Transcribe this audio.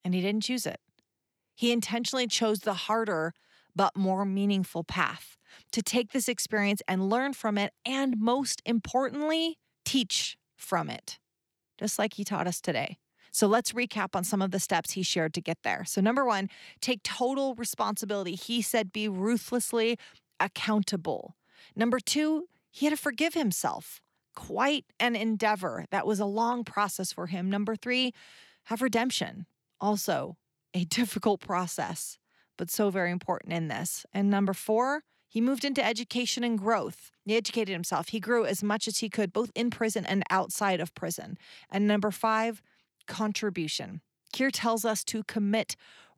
And he didn't choose it. He intentionally chose the harder. But more meaningful path to take this experience and learn from it. And most importantly, teach from it, just like he taught us today. So let's recap on some of the steps he shared to get there. So, number one, take total responsibility. He said, be ruthlessly accountable. Number two, he had to forgive himself, quite an endeavor. That was a long process for him. Number three, have redemption, also a difficult process. But so very important in this. And number four, he moved into education and growth. He educated himself. He grew as much as he could, both in prison and outside of prison. And number five, contribution. Kier tells us to commit